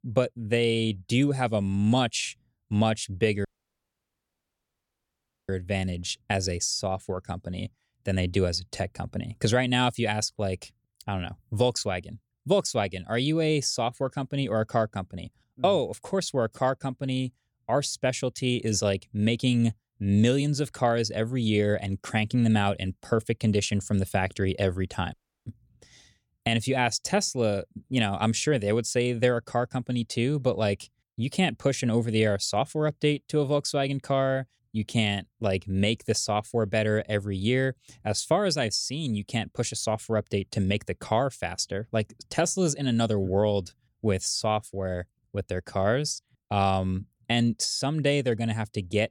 but they do have a much, much bigger advantage as a software company than they do as a tech company. Because right now, if you ask, like, I don't know, Volkswagen, Volkswagen, are you a software company or a car company? Mm. Oh, of course, we're a car company. Our specialty is like making millions of cars every year and cranking them out in perfect condition from the factory every time. And if you ask Tesla, you know, I'm sure they would say they're a car company too, but like you can't push an over the air software update to a Volkswagen car. You can't like make the software better every year. As far as I've seen, you can't push a software update to make the car faster. Like Tesla's in another world with software with their cars. Um and someday they're going to have to get